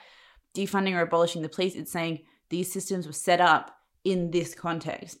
defunding or abolishing the police, it's saying these systems were set up in this context,